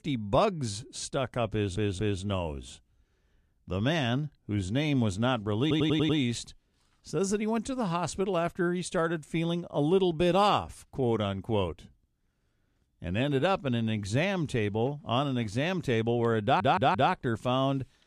bugs stuck up his nose. The man, whose name was not released, says that he went to the hospital after he started feeling a little bit off, quote unquote. And ended up in an exam table, on an exam table where a doctor found